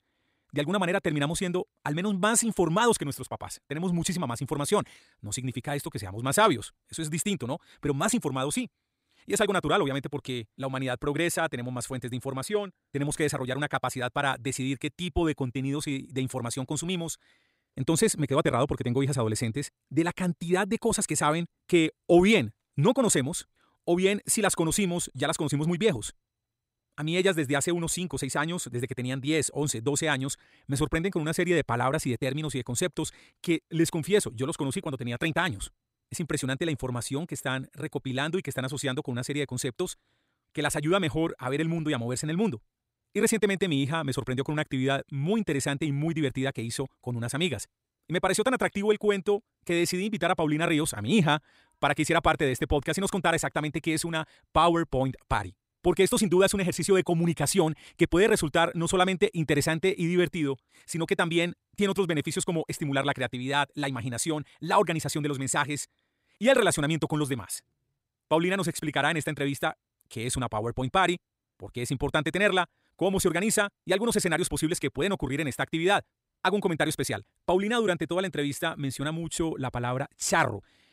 de alguna manera terminamos siendo al menos más informados que nuestros papás. Tenemos muchísima más información. No significa esto que seamos más sabios. Eso es distinto, ¿no? Pero más informados sí. Y es algo natural, obviamente, porque la humanidad progresa, tenemos más fuentes de información, tenemos que desarrollar una capacidad para decidir qué tipo de contenidos y de información consumimos. Entonces me quedo aterrado porque tengo hijas adolescentes. De la cantidad de cosas que saben que, o bien no conocemos, o bien si las conocimos, ya las conocimos muy viejos. A mí, ellas, desde hace unos 5 o 6 años, desde que tenían 10, 11, 12 años, me sorprenden con una serie de palabras y de términos y de conceptos que les confieso, yo los conocí cuando tenía 30 años. Es impresionante la información que están recopilando y que están asociando con una serie de conceptos que las ayuda mejor a ver el mundo y a moverse en el mundo. Y recientemente mi hija me sorprendió con una actividad muy interesante y muy divertida que hizo con unas amigas. Y me pareció tan atractivo el cuento que decidí invitar a Paulina Ríos, a mi hija, para que hiciera parte de este podcast y nos contara exactamente qué es una PowerPoint party porque esto sin duda es un ejercicio de comunicación que puede resultar no solamente interesante y divertido, sino que también tiene otros beneficios como estimular la creatividad, la imaginación, la organización de los mensajes y el relacionamiento con los demás. Paulina nos explicará en esta entrevista qué es una PowerPoint Party, por qué es importante tenerla, cómo se organiza, y algunos escenarios posibles que pueden ocurrir en esta actividad. Hago un comentario especial. Paulina durante toda la entrevista menciona mucho la palabra charro.